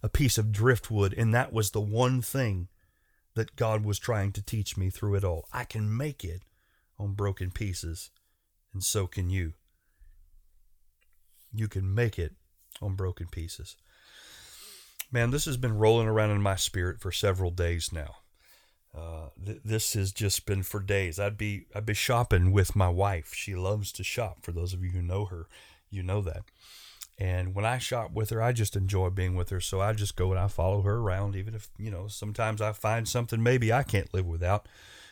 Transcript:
a piece of driftwood, and that was the one thing that God was trying to teach me through it all. I can make it on broken pieces and so can you you can make it on broken pieces man this has been rolling around in my spirit for several days now uh, th- this has just been for days i'd be i'd be shopping with my wife she loves to shop for those of you who know her you know that and when i shop with her i just enjoy being with her so i just go and i follow her around even if you know sometimes i find something maybe i can't live without